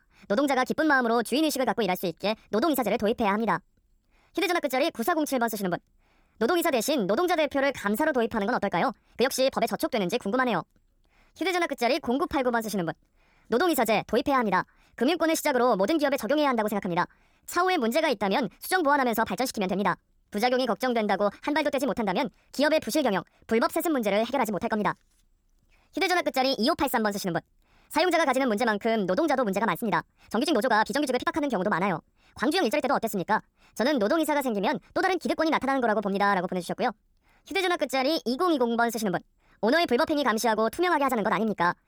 노동자가 기쁜 마음으로 주인의식을 갖고 일할 수 있게 노동이사제를 도입해야 합니다. 휴대전화 끝자리 9407번 쓰시는 분. 노동이사 대신 노동자 대표를 감사로 도입하는 건 어떨까요? 그 역시 법에 저촉되는지 궁금하네요. 휴대전화 끝자리 0989번 쓰시는 분. 노동이사제 도입해야 합니다. 금융권을 시작으로 모든 기업에 적용해야 한다고 생각합니다. 차후에 문제가 있다면 수정 보완하면서 발전시키면 됩니다. 부작용이 걱정된다고 한 발도 떼지 못한다면 기업의 부실 경영, 불법 세습 문제를 해결하지 못할 겁니다. 휴대전화 끝자리 2583번 쓰시는 분. 사용자가 가지는 문제만큼 노동자도 문제가 많습니다. 정규직 노조가 비정규직을 핍박하는 경우도 많아요. 광주형 일자리 때도 어땠습니까? 저는 노동이사가 생기면 또 다른 기득권이 나타나는 거라고 봅니다. 라고 보내주셨고요. 휴대전화 끝자리 2020번 쓰시는 분. 오너의 불법행위 감시하고 투명하게 하자는 것 아닙니까?